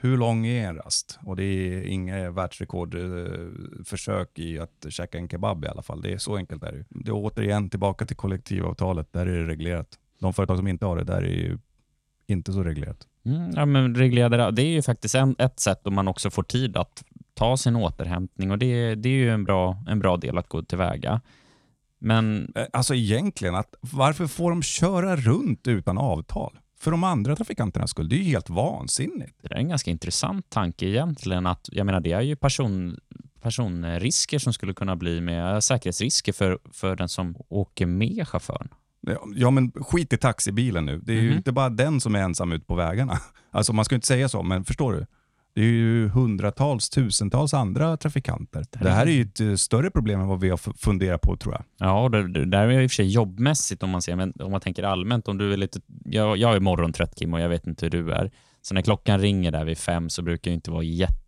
lång är en rast? Och det är inga världsrekordförsök i att käka en kebab i alla fall. Det är Så enkelt det är det. Återigen, tillbaka till kollektivavtalet, där är det reglerat. De företag som inte har det, där är det inte så reglerat. Mm, ja, det. Det är ju faktiskt en, ett sätt, om man också får tid att ta sin återhämtning och det, det är ju en bra, en bra del att gå till väga. Men... Alltså egentligen, att, varför får de köra runt utan avtal? För de andra trafikanterna skulle, Det är ju helt vansinnigt. Det är en ganska intressant tanke egentligen. Att, jag menar, det är ju person, personrisker som skulle kunna bli med, säkerhetsrisker för, för den som åker med chauffören. Ja, men skit i taxibilen nu. Det är mm-hmm. ju inte bara den som är ensam ute på vägarna. Alltså, man ska inte säga så, men förstår du? Det är ju hundratals, tusentals andra trafikanter. Det här är ju ett större problem än vad vi har funderat på, tror jag. Ja, det, det där är ju i och för sig jobbmässigt om man ser, men om man tänker allmänt. om du är lite, Jag, jag är morgontrött, Kim, och jag vet inte hur du är. Så när klockan ringer där vid fem så brukar jag inte vara